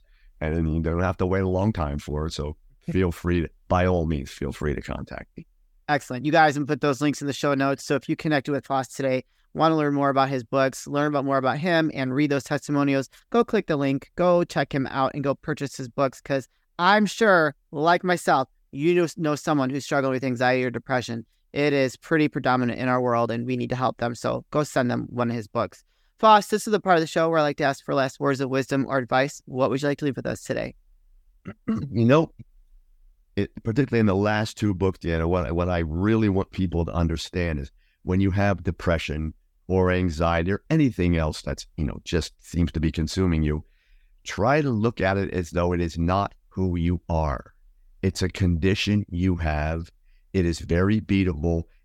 And I mean, you don't have to wait a long time for it. So feel free, to by all means, feel free to contact me. Excellent. You guys can put those links in the show notes. So if you connected with Foss today, Want to learn more about his books, learn about more about him and read those testimonials? Go click the link, go check him out and go purchase his books. Cause I'm sure, like myself, you know someone who's struggling with anxiety or depression. It is pretty predominant in our world and we need to help them. So go send them one of his books. Foss, this is the part of the show where I like to ask for last words of wisdom or advice. What would you like to leave with us today? You know, it, particularly in the last two books, Deanna, what, what I really want people to understand is when you have depression, or anxiety, or anything else that's you know just seems to be consuming you, try to look at it as though it is not who you are. It's a condition you have. It is very beatable,